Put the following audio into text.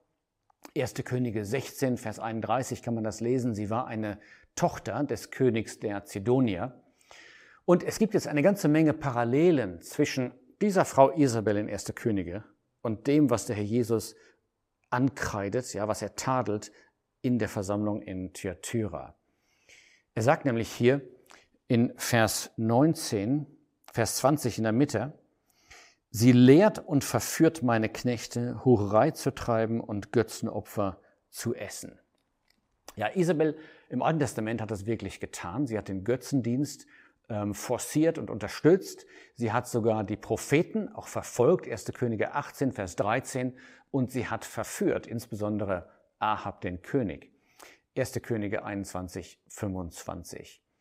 Erste Könige 16, Vers 31 kann man das lesen. Sie war eine Tochter des Königs der Zedonier. Und es gibt jetzt eine ganze Menge Parallelen zwischen dieser Frau Isabel in Erste Könige und dem, was der Herr Jesus ankreidet, ja, was er tadelt in der Versammlung in Thyatira. Er sagt nämlich hier in Vers 19, Vers 20 in der Mitte, Sie lehrt und verführt meine Knechte, Hurerei zu treiben und Götzenopfer zu essen. Ja, Isabel im Alten Testament hat das wirklich getan. Sie hat den Götzendienst ähm, forciert und unterstützt. Sie hat sogar die Propheten auch verfolgt, 1. Könige 18, Vers 13, und sie hat verführt, insbesondere Ahab, den König, 1. Könige 21, 25.